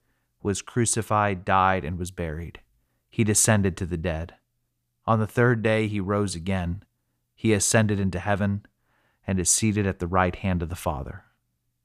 was crucified, died, and was buried. He descended to the dead. On the third day he rose again. He ascended into heaven and is seated at the right hand of the Father.